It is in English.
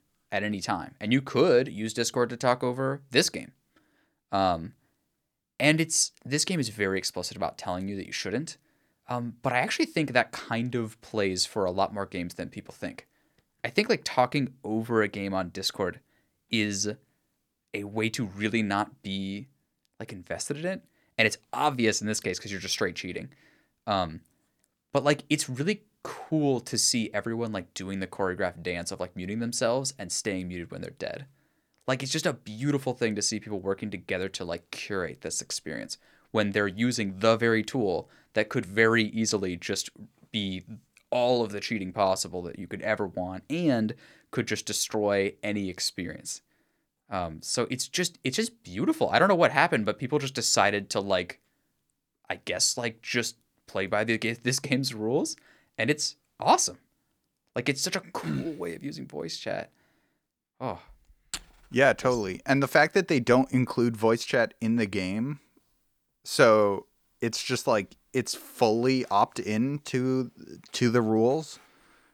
at any time and you could use discord to talk over this game um, and it's this game is very explicit about telling you that you shouldn't um, but i actually think that kind of plays for a lot more games than people think i think like talking over a game on discord is a way to really not be like invested in it and it's obvious in this case because you're just straight cheating um, but like it's really cool to see everyone like doing the choreographed dance of like muting themselves and staying muted when they're dead like it's just a beautiful thing to see people working together to like curate this experience when they're using the very tool that could very easily just be all of the cheating possible that you could ever want, and could just destroy any experience. Um, so it's just, it's just beautiful. I don't know what happened, but people just decided to like, I guess, like just play by the this game's rules, and it's awesome. Like, it's such a cool way of using voice chat. Oh, yeah, totally. And the fact that they don't include voice chat in the game, so. It's just like it's fully opt in to to the rules